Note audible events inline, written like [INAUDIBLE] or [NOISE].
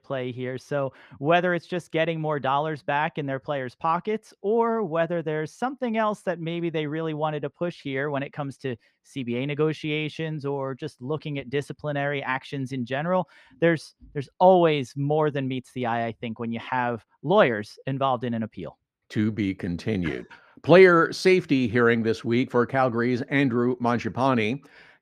play here so whether it's just getting more dollars back in their players pockets or whether there's something else that maybe they really wanted to push here when it comes to cba negotiations or just looking at disciplinary actions in general there's there's always more than meets the eye i think when you have lawyers Lawyers involved in an appeal. To be continued. [LAUGHS] Player safety hearing this week for Calgary's Andrew Mangiapani.